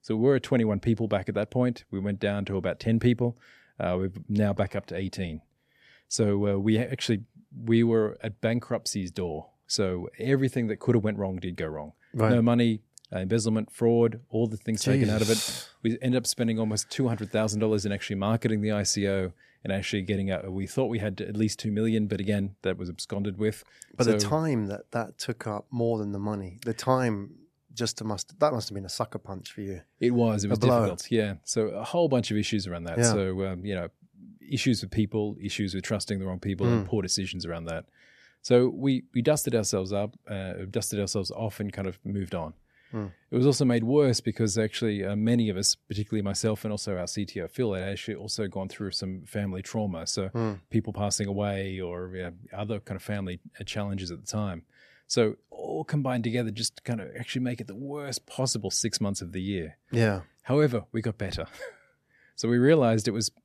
So we were at 21 people back at that point. We went down to about 10 people. Uh, we 're now back up to eighteen, so uh, we actually we were at bankruptcy 's door, so everything that could have went wrong did go wrong. Right. No money, uh, embezzlement fraud, all the things Jeez. taken out of it. We ended up spending almost two hundred thousand dollars in actually marketing the i c o and actually getting out we thought we had at least two million, but again that was absconded with but so, the time that that took up more than the money the time. Just to must that must have been a sucker punch for you. It was. It was difficult. Yeah. So a whole bunch of issues around that. Yeah. So um, you know, issues with people, issues with trusting the wrong people, mm. and poor decisions around that. So we we dusted ourselves up, uh, dusted ourselves off, and kind of moved on. Mm. It was also made worse because actually uh, many of us, particularly myself and also our CTO Phil, had actually also gone through some family trauma. So mm. people passing away or you know, other kind of family challenges at the time. So all combined together, just to kind of actually make it the worst possible six months of the year. Yeah. However, we got better. so we realized it was